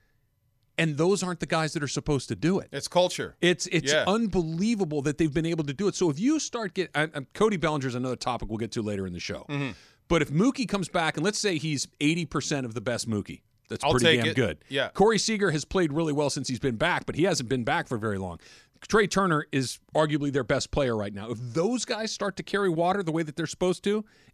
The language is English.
and those aren't the guys that are supposed to do it. It's culture. It's it's yeah. unbelievable that they've been able to do it. So if you start getting Cody Bellinger is another topic we'll get to later in the show. Mm-hmm. But if Mookie comes back, and let's say he's eighty percent of the best Mookie, that's I'll pretty take damn it. good. Yeah. Corey Seager has played really well since he's been back, but he hasn't been back for very long. Trey Turner is arguably their best player right now. If those guys start to carry water the way that they're supposed to,